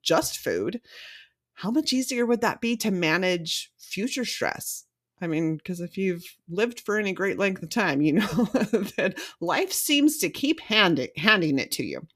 just food. how much easier would that be to manage? Future stress. I mean, because if you've lived for any great length of time, you know that life seems to keep handing handing it to you.